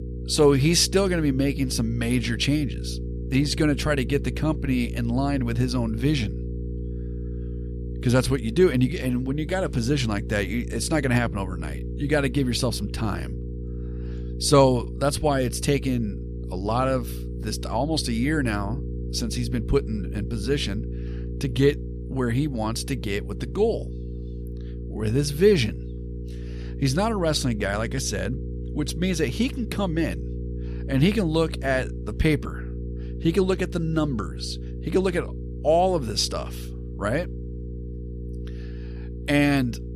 so he's still going to be making some major changes. He's going to try to get the company in line with his own vision. Because that's what you do. And, you, and when you got a position like that, you, it's not going to happen overnight. You got to give yourself some time. So that's why it's taken a lot of this almost a year now since he's been put in, in position to get where he wants to get with the goal, with his vision. He's not a wrestling guy, like I said, which means that he can come in and he can look at the paper, he can look at the numbers, he can look at all of this stuff, right? And